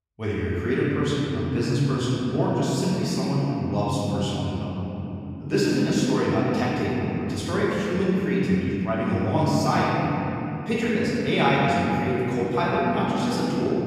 whether you're a creative person, a business person, or just simply someone who loves personal development. This isn't a story about tech taking over, it's a story of human creativity thriving alongside AI. Picture this AI as your creative co pilot, not just as a tool,